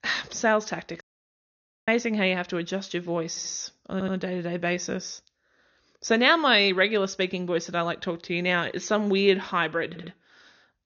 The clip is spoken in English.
sales tactics, amazing how you have to adjust your voice on a day-to-day basis. So now my regular speaking voice that I like to talk to you now is some weird hybrid